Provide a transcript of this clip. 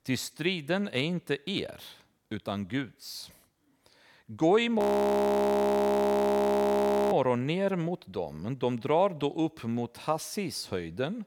till striden är inte er, utan Guds. Gå i morgon ner mot dem, de drar då upp mot Hassis höjden